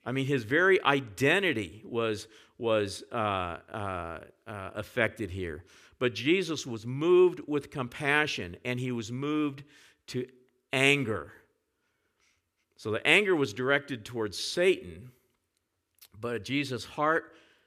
i mean his very identity was was uh, uh, uh, affected here but jesus was moved with compassion and he was moved to anger so the anger was directed towards Satan, but Jesus' heart